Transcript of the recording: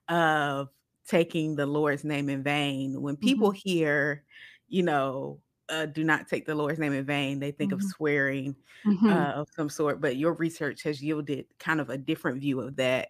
of taking the lord's name in vain when people mm-hmm. hear you know uh, do not take the Lord's name in vain. They think mm-hmm. of swearing mm-hmm. uh, of some sort, but your research has yielded kind of a different view of that.